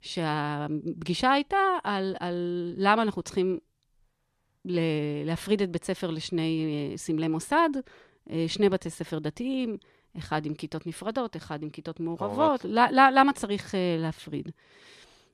שהפגישה הייתה על, על למה אנחנו צריכים להפריד את בית ספר לשני סמלי מוסד, שני בתי ספר דתיים. אחד עם כיתות נפרדות, אחד עם כיתות מעורבות, מעורבות. لا, لا, למה צריך uh, להפריד?